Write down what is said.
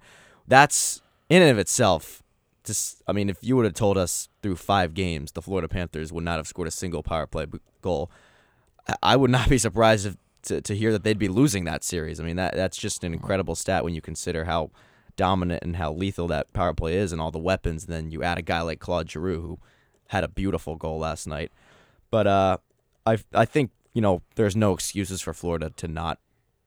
that's in and of itself just i mean if you would have told us through five games the florida panthers would not have scored a single power play goal i would not be surprised if, to, to hear that they'd be losing that series i mean that that's just an incredible stat when you consider how Dominant and how lethal that power play is, and all the weapons. And then you add a guy like Claude Giroux who had a beautiful goal last night. But uh, I, I think you know, there's no excuses for Florida to not